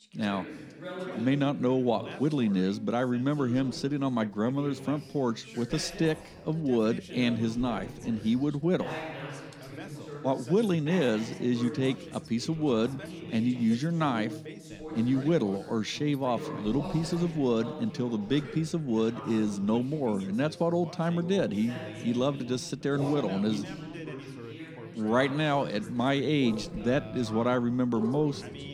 now you may not know what whittling is but i remember him sitting on my grandmother's front porch with a stick of wood and his knife and he would whittle what whittling is is you take a piece of wood and you use your knife and you whittle or shave off little pieces of wood until the big piece of wood is no more and that's what old timer did he he loved to just sit there and whittle, and is right now at my age that is what I remember most